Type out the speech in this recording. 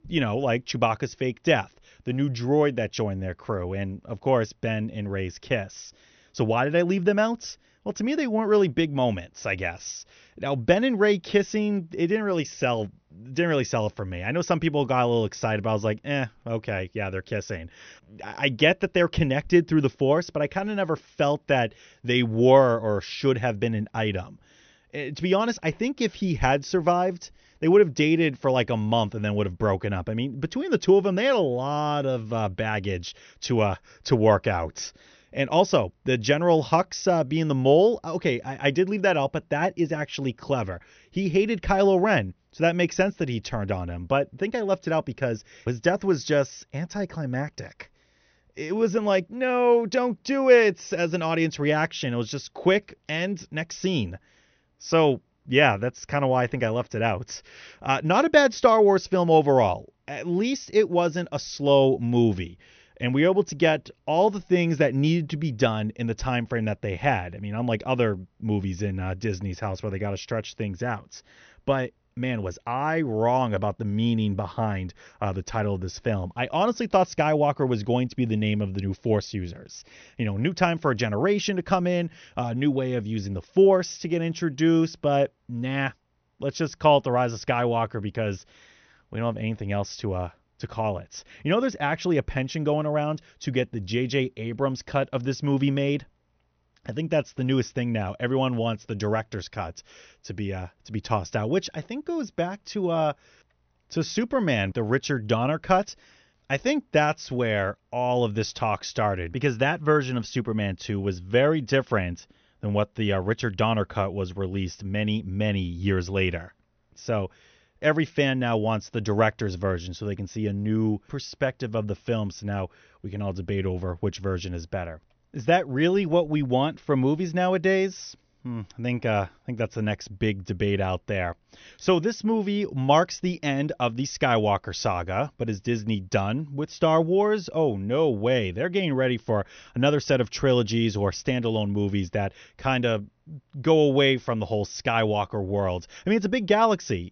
you know, like Chewbacca's fake death, the new droid that joined their crew, and of course, Ben and Ray's kiss. So, why did I leave them out? Well, to me, they weren't really big moments, I guess. Now, Ben and Ray kissing, it didn't really sell. Didn't really sell it for me. I know some people got a little excited, but I was like, eh, okay, yeah, they're kissing. I get that they're connected through the force, but I kind of never felt that they were or should have been an item. To be honest, I think if he had survived, they would have dated for like a month and then would have broken up. I mean, between the two of them, they had a lot of uh, baggage to, uh, to work out. And also, the general Hux uh, being the mole. Okay, I-, I did leave that out, but that is actually clever. He hated Kylo Ren, so that makes sense that he turned on him. But I think I left it out because his death was just anticlimactic. It wasn't like, no, don't do it, as an audience reaction. It was just quick, and next scene. So yeah, that's kind of why I think I left it out. Uh, not a bad Star Wars film overall. At least it wasn't a slow movie. And we were able to get all the things that needed to be done in the time frame that they had. I mean, unlike other movies in uh, Disney's house where they got to stretch things out. But man, was I wrong about the meaning behind uh, the title of this film. I honestly thought Skywalker was going to be the name of the new Force users. You know, new time for a generation to come in, a uh, new way of using the Force to get introduced. But nah, let's just call it the Rise of Skywalker because we don't have anything else to uh. To call it you know there's actually a pension going around to get the jj abrams cut of this movie made i think that's the newest thing now everyone wants the director's cut to be uh, to be tossed out which i think goes back to uh to superman the richard donner cut i think that's where all of this talk started because that version of superman 2 was very different than what the uh, richard donner cut was released many many years later so Every fan now wants the director's version so they can see a new perspective of the film. So now we can all debate over which version is better. Is that really what we want from movies nowadays? I think uh, I think that's the next big debate out there. So this movie marks the end of the Skywalker saga, but is Disney done with Star Wars? Oh no way! They're getting ready for another set of trilogies or standalone movies that kind of go away from the whole Skywalker world. I mean, it's a big galaxy.